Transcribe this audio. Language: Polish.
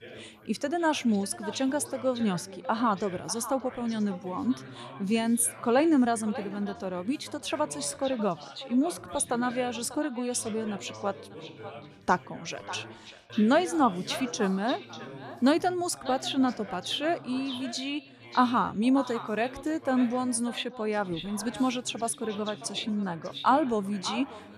I wtedy nasz mózg wyciąga z tego wnioski. Aha, dobra, został popełniony błąd, więc kolejnym razem, kiedy będę to robić, to trzeba coś skorygować. I mózg postanawia, że skoryguje sobie na przykład taką rzecz. No i znowu ćwiczymy. No i ten mózg patrzy na to, patrzy i widzi, aha, mimo tej korekty ten błąd znów się pojawił, więc być może trzeba skorygować coś innego, albo widzi,